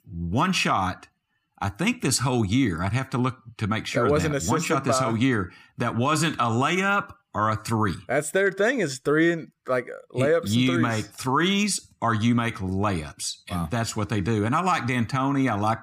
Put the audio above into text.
one shot. I think this whole year. I'd have to look to make sure that, wasn't that. A one shot by. this whole year that wasn't a layup or a three. That's their thing: is three and like layups. He, and you threes. make threes or you make layups, wow. and that's what they do. And I like D'Antoni. I